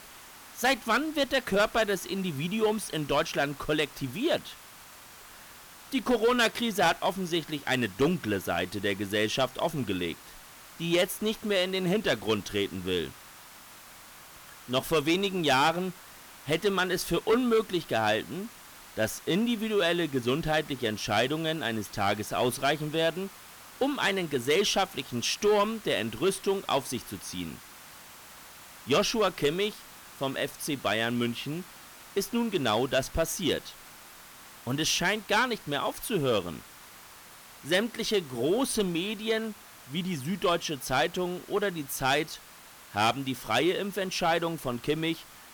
Seit wann wird der Körper des Individuums in Deutschland kollektiviert? Die Corona-Krise hat offensichtlich eine dunkle Seite der Gesellschaft offengelegt, die jetzt nicht mehr in den Hintergrund treten will. Noch vor wenigen Jahren hätte man es für unmöglich gehalten, dass individuelle gesundheitliche Entscheidungen eines Tages ausreichen werden, um einen gesellschaftlichen Sturm der Entrüstung auf sich zu ziehen. Joshua Kimmich vom FC Bayern München ist nun genau das passiert. Und es scheint gar nicht mehr aufzuhören. Sämtliche große Medien wie die Süddeutsche Zeitung oder die Zeit haben die freie Impfentscheidung von Kimmich